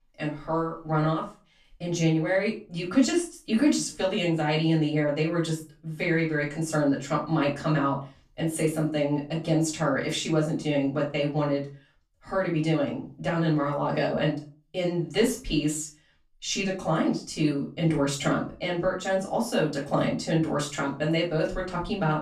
and her runoff in January you could just you could just feel the anxiety in the air they were just very very concerned that Trump might come out and say something against her if she wasn't doing what they wanted her to be doing down in Mar-a-Lago and in this piece she declined to endorse Trump. And Burt Jones also declined to endorse Trump. And they both were talking about,